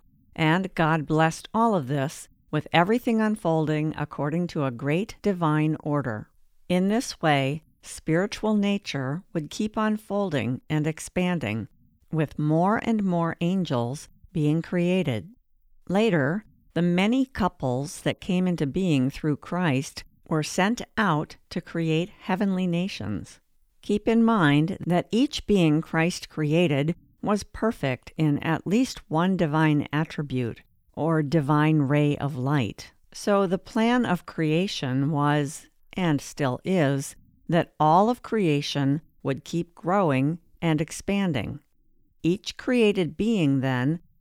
and God blessed all of this with everything unfolding according to a great divine order. In this way, spiritual nature would keep unfolding and expanding, with more and more angels being created. Later, the many couples that came into being through Christ were sent out to create heavenly nations. Keep in mind that each being Christ created was perfect in at least one divine attribute or divine ray of light. So the plan of creation was, and still is, that all of creation would keep growing and expanding. Each created being, then,